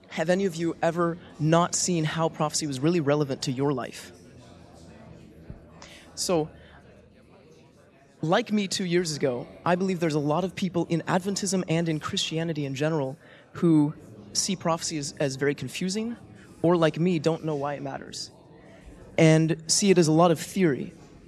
have any of you ever not seen how prophecy was really relevant to your life so like me two years ago, I believe there's a lot of people in Adventism and in Christianity in general who see prophecy as very confusing or, like me, don't know why it matters and see it as a lot of theory.